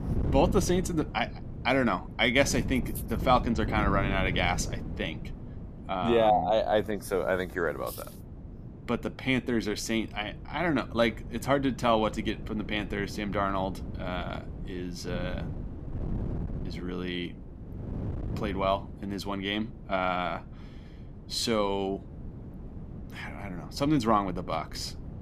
Both the Saints and the I. I don't know. I guess I think the Falcons are kind of running out of gas. I think. Uh, yeah, I, I think so. I think you're right about that. But the Panthers are Saint. I. I don't know. Like it's hard to tell what to get from the Panthers. Sam Darnold. Uh, is uh, is really played well in his one game. Uh, so. I don't know. Something's wrong with the Bucks.